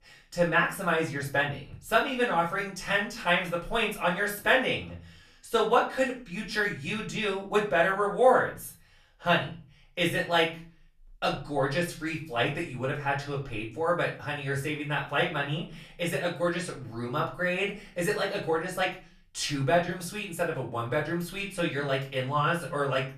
to maximize your spending, some even offering 10 times the points on your spending. So, what could future you do with better rewards? Honey, is it like a gorgeous free flight that you would have had to have paid for but honey you're saving that flight money is it a gorgeous room upgrade is it like a gorgeous like two bedroom suite instead of a one bedroom suite so you're like in-laws or like